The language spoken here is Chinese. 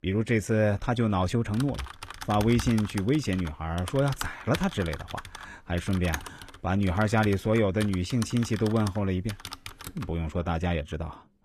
比如这次他就恼羞成怒了，发微信去威胁女孩，说要宰了他之类的话，还顺便把女孩家里所有的女性亲戚都问候了一遍。不用说，大家也知道。